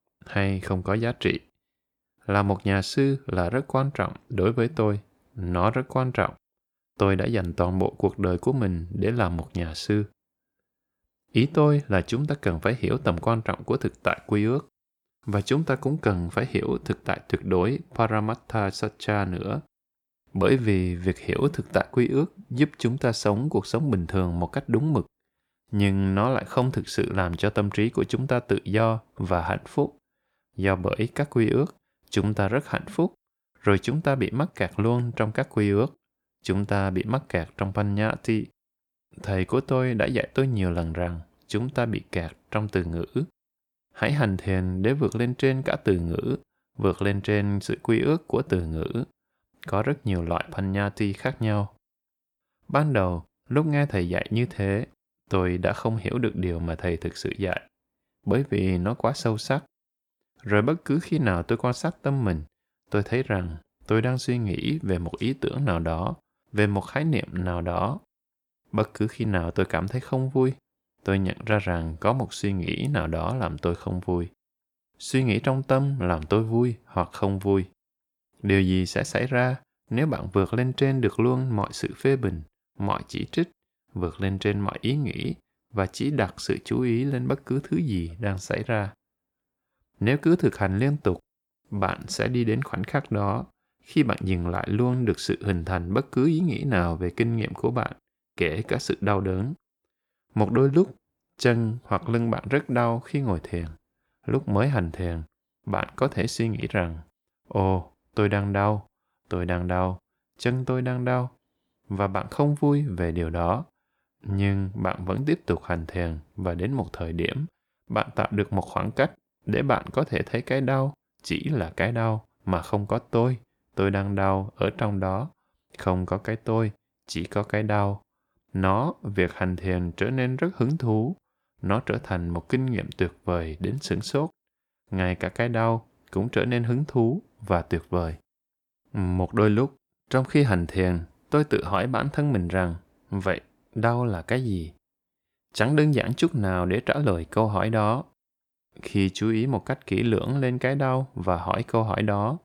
hay không có giá trị là một nhà sư là rất quan trọng đối với tôi. Nó rất quan trọng. Tôi đã dành toàn bộ cuộc đời của mình để làm một nhà sư. Ý tôi là chúng ta cần phải hiểu tầm quan trọng của thực tại quy ước. Và chúng ta cũng cần phải hiểu thực tại tuyệt đối Paramattha Satcha nữa. Bởi vì việc hiểu thực tại quy ước giúp chúng ta sống cuộc sống bình thường một cách đúng mực. Nhưng nó lại không thực sự làm cho tâm trí của chúng ta tự do và hạnh phúc. Do bởi các quy ước, Chúng ta rất hạnh phúc. Rồi chúng ta bị mắc kẹt luôn trong các quy ước. Chúng ta bị mắc kẹt trong Panyati. Thầy của tôi đã dạy tôi nhiều lần rằng chúng ta bị kẹt trong từ ngữ. Hãy hành thiền để vượt lên trên cả từ ngữ, vượt lên trên sự quy ước của từ ngữ. Có rất nhiều loại Panyati khác nhau. Ban đầu, lúc nghe thầy dạy như thế, tôi đã không hiểu được điều mà thầy thực sự dạy. Bởi vì nó quá sâu sắc rồi bất cứ khi nào tôi quan sát tâm mình tôi thấy rằng tôi đang suy nghĩ về một ý tưởng nào đó về một khái niệm nào đó bất cứ khi nào tôi cảm thấy không vui tôi nhận ra rằng có một suy nghĩ nào đó làm tôi không vui suy nghĩ trong tâm làm tôi vui hoặc không vui điều gì sẽ xảy ra nếu bạn vượt lên trên được luôn mọi sự phê bình mọi chỉ trích vượt lên trên mọi ý nghĩ và chỉ đặt sự chú ý lên bất cứ thứ gì đang xảy ra nếu cứ thực hành liên tục, bạn sẽ đi đến khoảnh khắc đó, khi bạn nhìn lại luôn được sự hình thành bất cứ ý nghĩ nào về kinh nghiệm của bạn, kể cả sự đau đớn. Một đôi lúc chân hoặc lưng bạn rất đau khi ngồi thiền, lúc mới hành thiền, bạn có thể suy nghĩ rằng, "Ồ, oh, tôi đang đau, tôi đang đau, chân tôi đang đau." Và bạn không vui về điều đó, nhưng bạn vẫn tiếp tục hành thiền và đến một thời điểm, bạn tạo được một khoảng cách để bạn có thể thấy cái đau chỉ là cái đau mà không có tôi tôi đang đau ở trong đó không có cái tôi chỉ có cái đau nó việc hành thiền trở nên rất hứng thú nó trở thành một kinh nghiệm tuyệt vời đến sửng sốt ngay cả cái đau cũng trở nên hứng thú và tuyệt vời một đôi lúc trong khi hành thiền tôi tự hỏi bản thân mình rằng vậy đau là cái gì chẳng đơn giản chút nào để trả lời câu hỏi đó khi chú ý một cách kỹ lưỡng lên cái đau và hỏi câu hỏi đó